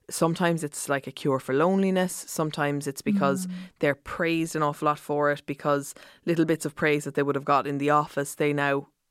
sometimes it's like a cure for loneliness. sometimes it's because mm. they're praised an awful lot for it because little bits of praise that they would have got in the office, they now,